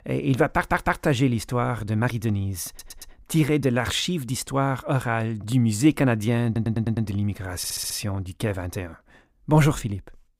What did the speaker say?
et il va partager l'histoire de Marie-Denise, tirée de l'archive d'histoire orale du Musée canadien de l'immigration du Quai 21. Bonjour Philippe.